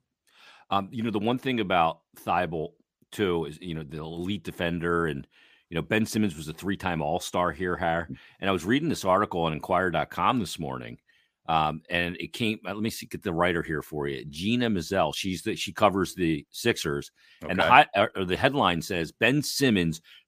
Um, you know, the one thing about thibault too is you know the elite defender and. You know, Ben Simmons was a three time all star here, Hair. And I was reading this article on Inquirer.com this morning. Um, and it came, let me see, get the writer here for you. Gina that She covers the Sixers. Okay. And the, hot, the headline says, Ben Simmons